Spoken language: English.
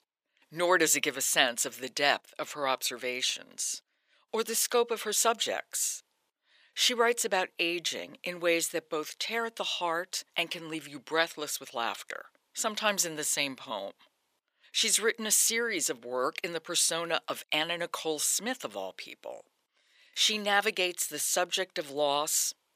nor does it give a sense of the depth of her observations or the scope of her subjects. She writes about aging in ways that both tear at the heart and can leave you breathless with laughter, sometimes in the same poem. She's written a series of work in the persona of Anna Nicole Smith, of all people. She navigates the subject of loss